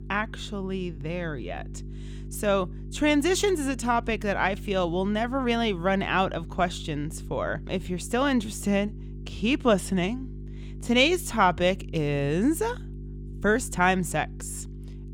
actually there yet so transitions is a topic that i feel will never really run out of questions for if you're still interested keep listening Today's topic is first time sex.